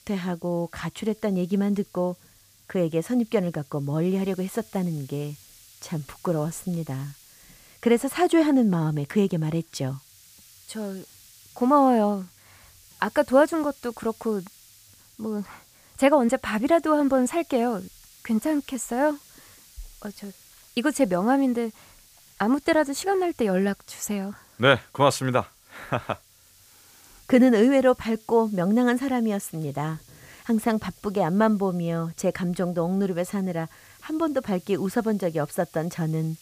가출했다는 얘기만 듣고 그에게 선입견을 갖고 멀리하려고 했었다는 게참 부끄러웠습니다. 그래서 사죄하는 마음에 그에게 말했죠. 저 고마워요. 아까 도와준 것도 그렇고 뭐 제가 언제 밥이라도 한번 살게요. 괜찮겠어요? 어저 이거 제 명함인데 아무 때라도 시간 날때 연락 주세요. 네, 고맙습니다. 그는 의외로 밝고 명랑한 사람이었습니다. 항상 바쁘게 앞만 보며 제 감정도 옥누름에 사느라 한 번도 밝게 웃어본 적이 없었던 저는